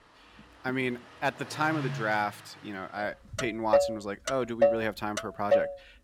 I mean, at the time of the draft, you know, I Peyton Watson was like, Oh, do we really have time for a project